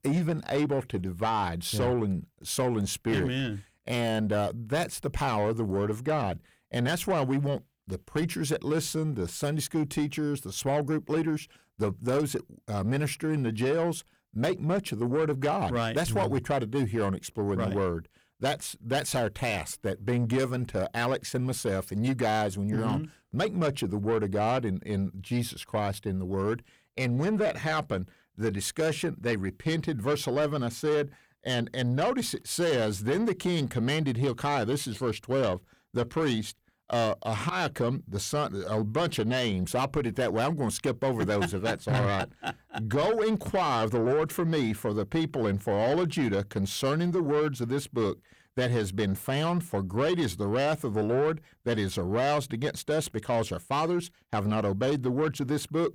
even able to divide soul and, yeah. soul and spirit. Amen. And uh, that's the power of the Word of God. And that's why we want the preachers that listen, the Sunday school teachers, the small group leaders, the those that uh, minister in the jails, make much of the Word of God. Right. That's mm-hmm. what we try to do here on Exploring right. the Word. That's that's our task that being given to Alex and myself and you guys. When you're mm-hmm. on, make much of the Word of God in in Jesus Christ in the Word. And when that happened, the discussion they repented. Verse 11, I said, and and notice it says, then the king commanded Hilkiah. This is verse 12. The priest. Uh, a son, a bunch of names. I'll put it that way. I'm going to skip over those if that's all right. Go inquire of the Lord for me, for the people, and for all of Judah concerning the words of this book that has been found. For great is the wrath of the Lord that is aroused against us because our fathers have not obeyed the words of this book